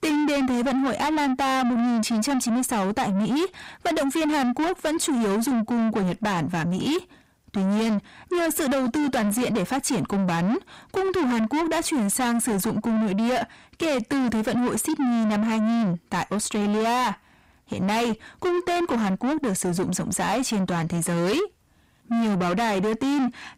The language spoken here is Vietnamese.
Tính đến Thế vận hội Atlanta 1996 tại Mỹ, vận động viên Hàn Quốc vẫn chủ yếu dùng cung của Nhật Bản và Mỹ. Tuy nhiên, nhờ sự đầu tư toàn diện để phát triển cung bắn, cung thủ Hàn Quốc đã chuyển sang sử dụng cung nội địa kể từ Thế vận hội Sydney năm 2000 tại Australia. Hiện nay, cung tên của Hàn Quốc được sử dụng rộng rãi trên toàn thế giới. Nhiều báo đài đưa tin,